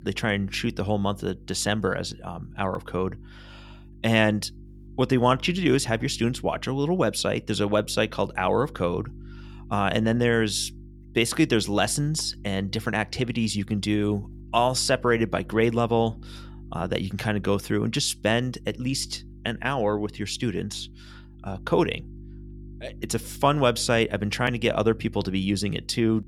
they try and shoot the whole month of December as um, hour of code. And what they want you to do is have your students watch a little website. There's a website called Hour of Code, uh, and then there's basically there's lessons and different activities you can do, all separated by grade level, uh, that you can kind of go through and just spend at least an hour with your students uh, coding. It's a fun website. I've been trying to get other people to be using it too.